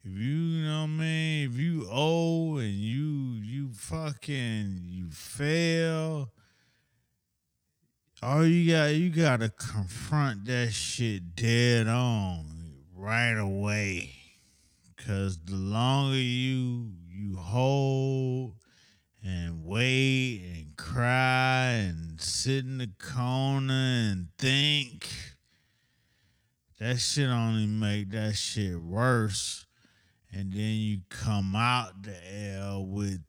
if you, you know what I mean, if you owe and you you fucking you fail, all you got you got to confront that shit dead on right away cuz the longer you you hold and wait and cry and sit in the corner and think that shit only make that shit worse. And then you come out the L with